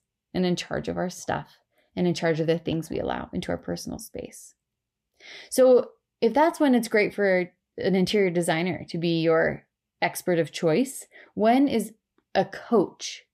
and in charge of our stuff. And in charge of the things we allow into our personal space. So, if that's when it's great for an interior designer to be your expert of choice, when is a coach,